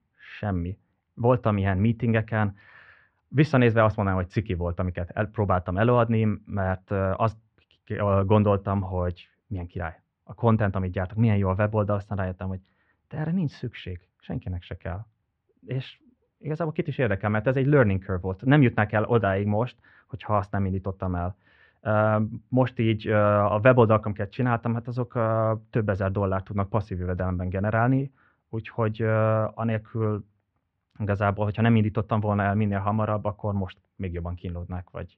Semmi. Voltam ilyen meetingeken. Visszanézve azt mondanám, hogy ciki volt, amiket próbáltam előadni, mert azt gondoltam, hogy milyen király. A content, amit gyártok, milyen jó a weboldal, aztán rájöttem, hogy de erre nincs szükség, senkinek se kell. És igazából kit is érdekel, mert ez egy learning curve volt. Nem jutnák el odáig most, hogyha azt nem indítottam el. Most így a weboldalak, amit csináltam, hát azok több ezer dollárt tudnak passzív jövedelemben generálni, úgyhogy anélkül igazából, hogyha nem indítottam volna el minél hamarabb, akkor most még jobban kínlódnák, vagy